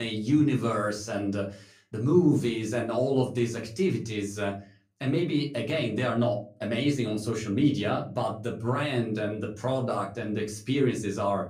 universe and uh, the movies and all of these activities. Uh, and maybe again, they are not amazing on social media, but the brand and the product and the experiences are